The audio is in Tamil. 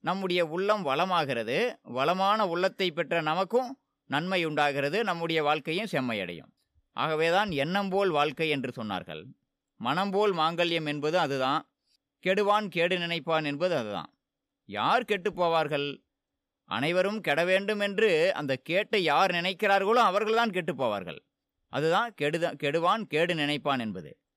நம்முடைய உள்ளம் வளமாகிறது வளமான உள்ளத்தை பெற்ற நமக்கும் நன்மை உண்டாகிறது நம்முடைய வாழ்க்கையும் செம்மையடையும் ஆகவேதான் எண்ணம் போல் வாழ்க்கை என்று சொன்னார்கள் மனம் போல் மாங்கல்யம் என்பது அதுதான் கெடுவான் கேடு நினைப்பான் என்பது அதுதான் யார் கெட்டு போவார்கள் அனைவரும் கெட வேண்டும் என்று அந்த கேட்டை யார் நினைக்கிறார்களோ அவர்கள்தான் கெட்டுப்போவார்கள் அதுதான் கெடுத கெடுவான் கேடு நினைப்பான் என்பது